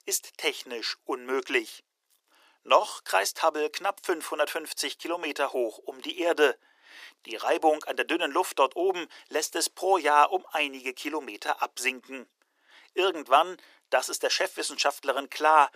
ist technisch unmöglich. Noch kreist Hubble knapp 550 km hoch um die Erde, die reibung an der dünnen luft dort oben lässt es pro jahr um einige kilometer absinken irgendwann das ist der chefwissenschaftlerin klar